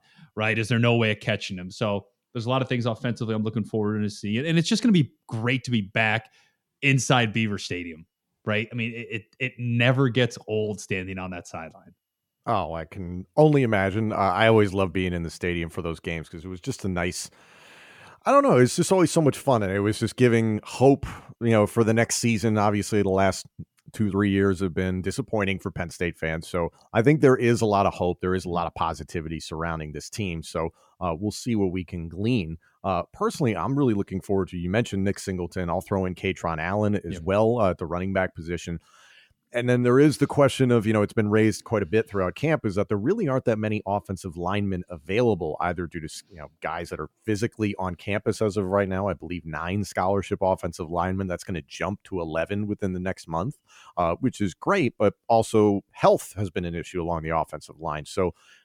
right? Is there no way of catching him? So there's a lot of things offensively I'm looking forward to seeing. And it's just going to be great to be back inside Beaver Stadium, right? I mean, it, it, it never gets old standing on that sideline. Oh, I can only imagine. Uh, I always love being in the stadium for those games because it was just a nice i don't know it's just always so much fun and it was just giving hope you know for the next season obviously the last two three years have been disappointing for penn state fans so i think there is a lot of hope there is a lot of positivity surrounding this team so uh, we'll see what we can glean uh, personally i'm really looking forward to you mentioned nick singleton i'll throw in katron allen as yeah. well uh, at the running back position and then there is the question of you know it's been raised quite a bit throughout camp is that there really aren't that many offensive linemen available either due to you know guys that are physically on campus as of right now i believe nine scholarship offensive linemen that's going to jump to 11 within the next month uh, which is great but also health has been an issue along the offensive line so